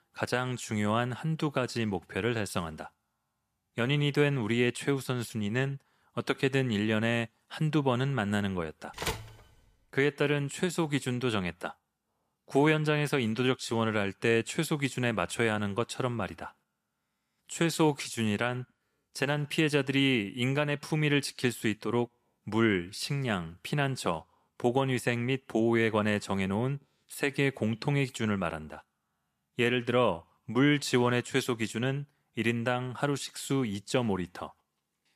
가장 중요한 한두 가지 목표를 달성한다. 연인이 된 우리의 최우선 순위는 어떻게든 1년에 한두 번은 만나는 거였다. 그에 따른 최소 기준도 정했다. 구호 현장에서 인도적 지원을 할때 최소 기준에 맞춰야 하는 것처럼 말이다. 최소 기준이란 재난 피해자들이 인간의 품위를 지킬 수 있도록 물, 식량, 피난처, 보건위생 및 보호에 관해 정해놓은 세계 공통의 기준을 말한다. 예를 들어 물 지원의 최소 기준은 1인당 하루 식수 2.5리터,